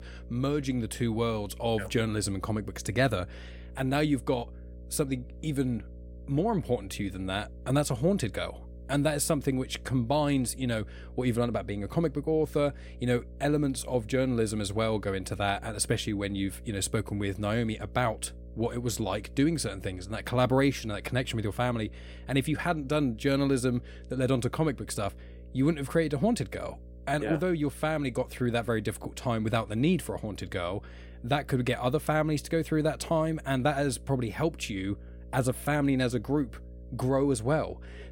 merging the two worlds of journalism and comic books together. And now you've got something even more important to you than that. And that's a haunted girl. And that is something which combines, you know, what you've learned about being a comic book author, you know, elements of journalism as well go into that. And especially when you've, you know, spoken with Naomi about what it was like doing certain things and that collaboration, that connection with your family. And if you hadn't done journalism that led onto comic book stuff, you wouldn't have created a haunted girl. And yeah. although your family got through that very difficult time without the need for a haunted girl, that could get other families to go through that time. And that has probably helped you as a family and as a group. Grow as well.